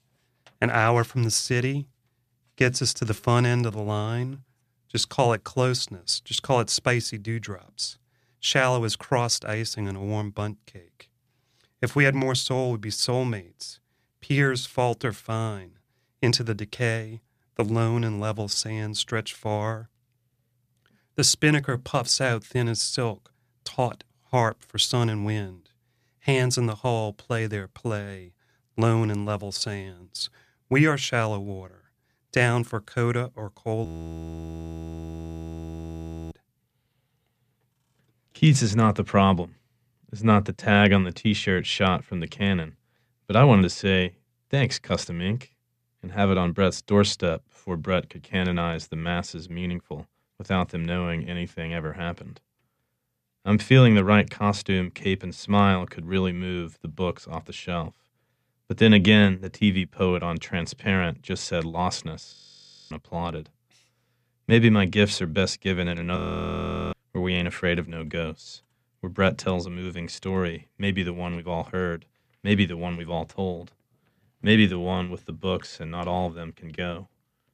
An hour from the city. Gets us to the fun end of the line. Just call it closeness. Just call it spicy dewdrops. Shallow as crossed icing on a warm bunt cake. If we had more soul, we'd be soulmates. Peers falter fine. Into the decay, the lone and level sands stretch far. The spinnaker puffs out thin as silk, taut harp for sun and wind. Hands in the hall play their play, lone and level sands. We are shallow water down for coda or cola mud. Keats is not the problem. It's not the tag on the t-shirt shot from the cannon. But I wanted to say, thanks, Custom Ink, and have it on Brett's doorstep before Brett could canonize the masses meaningful without them knowing anything ever happened. I'm feeling the right costume, cape, and smile could really move the books off the shelf. But then again, the TV poet on Transparent just said Lostness, everyone applauded. Maybe my gifts are best given in another where we ain't afraid of no ghosts, where Brett tells a moving story, maybe the one we've all heard, maybe the one we've all told, maybe the one with the books and not all of them can go,